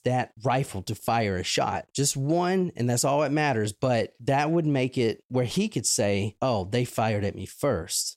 that rifle to fire a shot just one and that's all that matters but that would make it where he could say oh they fired at me first